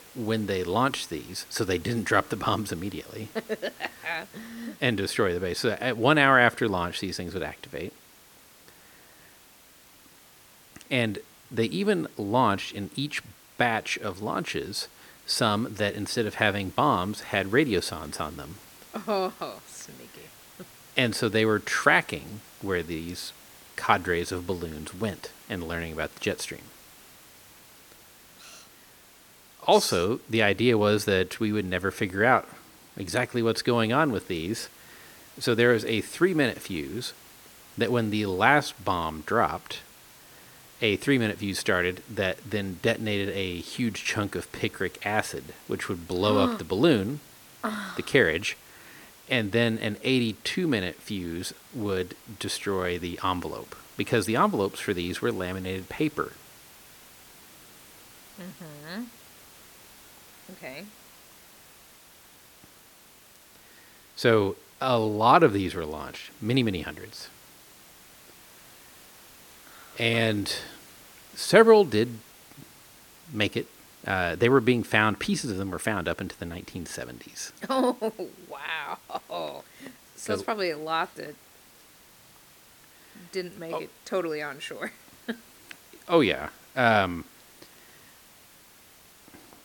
when they launched these so they didn't drop the bombs immediately and destroy the base. So, at one hour after launch, these things would activate. And they even launched in each batch of launches some that instead of having bombs had radiosondes on them. Oh, sneaky. and so they were tracking. Where these cadres of balloons went and learning about the jet stream. Also, the idea was that we would never figure out exactly what's going on with these. So there was a three minute fuse that, when the last bomb dropped, a three minute fuse started that then detonated a huge chunk of picric acid, which would blow uh. up the balloon, the carriage and then an 82 minute fuse would destroy the envelope because the envelopes for these were laminated paper. Mhm. Okay. So, a lot of these were launched, many many hundreds. And several did make it uh, they were being found. pieces of them were found up into the nineteen seventies. Oh wow, so it's so, probably a lot that didn't make oh, it totally on shore oh yeah, um